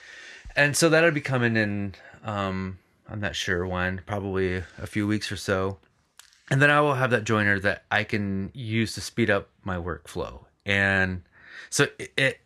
and so that'll be coming in. Um, I'm not sure when, probably a few weeks or so, and then I will have that joiner that I can use to speed up my workflow. And so it, it